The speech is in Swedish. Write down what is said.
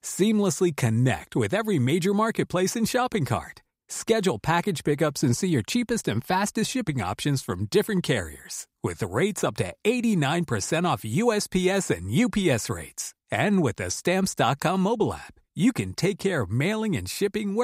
seamlessly connect with every major marketplace and shopping cart. Schedule package pickups and see your cheapest and fastest shipping options from different carriers. With rates up to 89% off USPS and UPS rates. And with the Stamps.com mobile app, you can take care of mailing and shipping